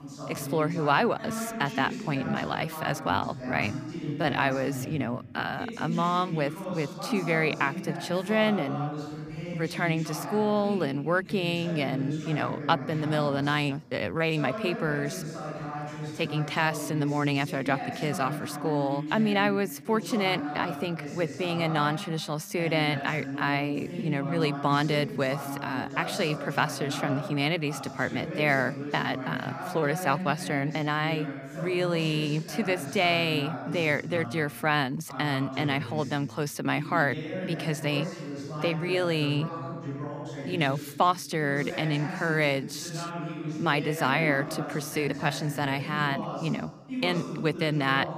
explore who i was at that point in my life as well right but i was you know uh, a mom with with two very active children and returning to school and working and you know up in the middle of the night uh, writing my papers, taking tests in the morning after I dropped the kids off for school I mean I was fortunate I think with being a non-traditional student I I you know really bonded with uh, actually professors from the humanities department there at uh, Florida Southwestern and I really to this day they're they're dear friends and and I hold them close to my heart because they, they really, you know, fostered and encouraged my desire to pursue the questions that I had, you know, in within that